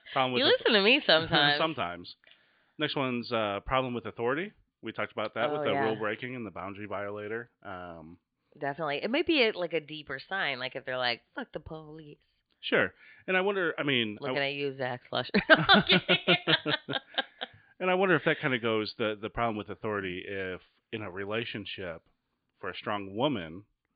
bit. problem with you the... listen to me sometimes. sometimes. Next one's uh problem with authority. We talked about that oh, with yeah. the rule breaking and the boundary violator. Um Definitely. It might be a, like a deeper sign like if they're like fuck the police. Sure. And I wonder I mean, Look and I use X Okay. And I wonder if that kind of goes the the problem with authority if in a relationship for a strong woman